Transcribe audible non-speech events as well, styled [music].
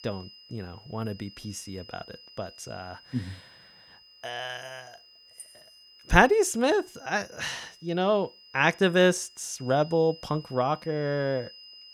don't you know want to be pc about it but uh, [laughs] uh, patty smith I, you know Activists, rebel, punk rocker.